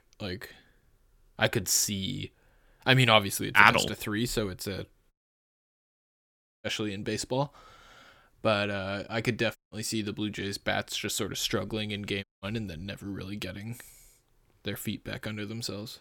like. I could see, I mean, obviously it's adult. a best of three, so it's a especially in baseball, but, uh, I could definitely see the blue Jays bats just sort of struggling in game one and then never really getting their feet back under themselves.